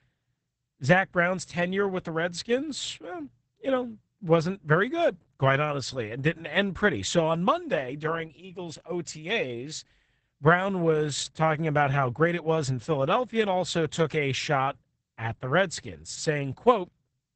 zach brown's tenure with the redskins. Well, you know, wasn't very good. Quite honestly, and didn't end pretty. So on Monday during Eagles OTAs, Brown was talking about how great it was in Philadelphia and also took a shot at the Redskins, saying, "Quote,